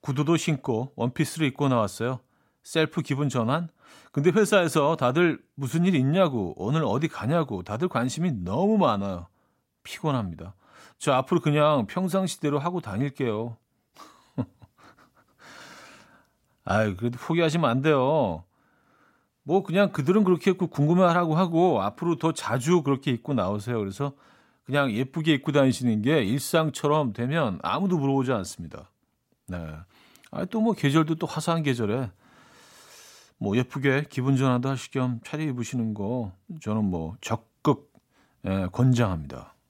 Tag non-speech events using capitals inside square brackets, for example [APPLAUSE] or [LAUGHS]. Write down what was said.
구두도 신고 원피스를 입고 나왔어요. 셀프 기분 전환. 근데 회사에서 다들 무슨 일 있냐고, 오늘 어디 가냐고, 다들 관심이 너무 많아요. 피곤합니다. 저 앞으로 그냥 평상시대로 하고 다닐게요. [LAUGHS] 아 그래도 포기하시면 안 돼요. 뭐 그냥 그들은 그렇게 했고 궁금해 하라고 하고, 앞으로 더 자주 그렇게 입고 나오세요. 그래서 그냥 예쁘게 입고 다니시는 게 일상처럼 되면 아무도 물어보지 않습니다. 네. 아, 또뭐 계절도 또 화사한 계절에. 뭐 예쁘게 기분 전환도 하할겸 차려입으시는 거 저는 뭐 적극 권장합니다.